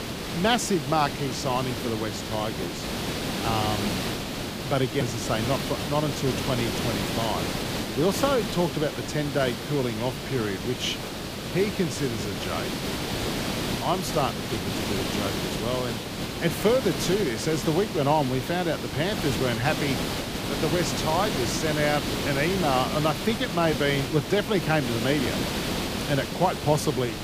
massive marquee signing for the West Tigers. Um, but again, as I say, not, for, not until 2025. We also talked about the 10 day cooling off period, which he considers a joke. I'm starting to think it's a bit of a joke as well. And, and further to this, as the week went on, we found out the Panthers weren't happy. That the West Tigers sent out an email, and I think it may have been, well, it definitely came to the media, and it quite possibly